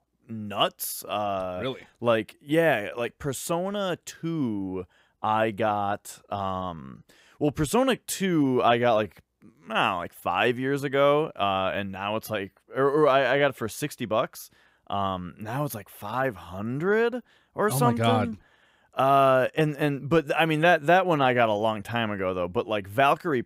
nuts. Uh, really? Like yeah, like Persona Two. I got um. Well Persona two I got like no like five years ago. Uh, and now it's like or, or I, I got it for sixty bucks. Um, now it's like five hundred or oh something. My God. Uh and and but I mean that, that one I got a long time ago though, but like Valkyrie